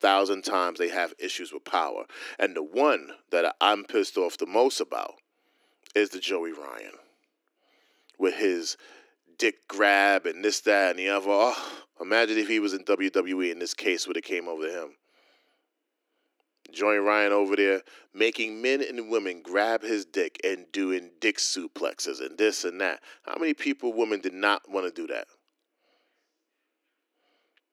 times they have issues with power. And the one that I'm pissed off the most about is the Joey Ryan. With his dick grab and this, that, and the other. Oh, imagine if he was in WWE in this case would have came over to him. Joey Ryan over there making men and women grab his dick and doing dick suplexes and this and that. How many people, women did not want to do that?